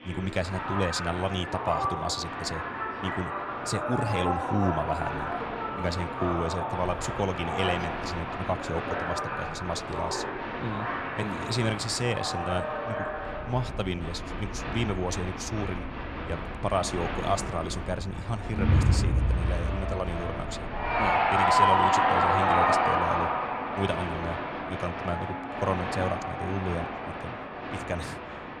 mikä siinä tulee siinä lani tapahtumassa, sitten se, niin se urheilun huuma vähän, niin kuin, mikä mm-hmm. siihen kuuluu. Ja se tavallaan psykologinen elementti sinne, että ne kaksi joukkuetta vastakkain samassa tilassa. Mm-hmm. Et esimerkiksi CS on tämä niin kuin mahtavin ja niin kuin viime vuosien niin kuin suurin ja paras joukkue, Astralis, on kärsinyt ihan hirveästi siitä, että niillä ei ollut näitä laniturnauksia. Tietenkin siellä on ollut yksittäisiä henkilöitä, joilla on ollut muita ongelmia, jotka on tämä, niin koronan seurauksena on ollut, ja niiden pitkän